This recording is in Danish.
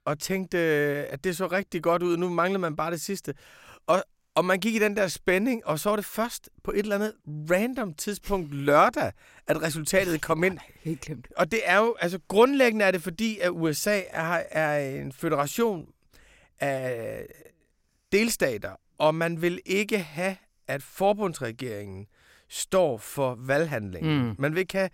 og tænkte, at det så rigtig godt ud, og nu manglede man bare det sidste. Og, og, man gik i den der spænding, og så var det først på et eller andet random tidspunkt lørdag, at resultatet kom ind. Ej, jeg er helt glemt. Og det er jo, altså grundlæggende er det, fordi at USA er, er en federation af delstater, og man vil ikke have, at forbundsregeringen står for valghandlingen. Mm. Man vil ikke have,